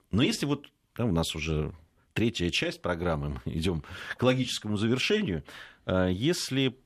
Но если вот да, у нас уже... Третья часть программы, Мы идем к логическому завершению. Если